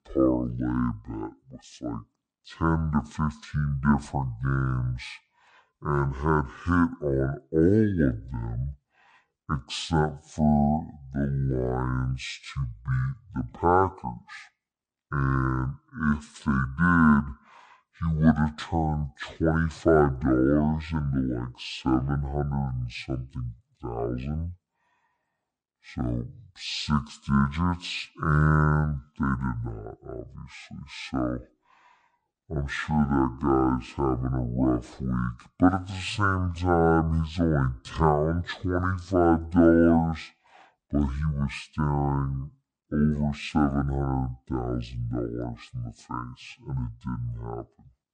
parlay bet with like 10 to 15 different games and had hit on all of them except for the Lions to beat the Packers. And if they did, he would have turned $25 into like 700 and something thousand. So six digits, and they did not obviously. So I'm sure that guy's having a rough week. But at the same time, he's only down twenty five dollars. But he was staring over seven hundred thousand dollars in the face, and it didn't happen.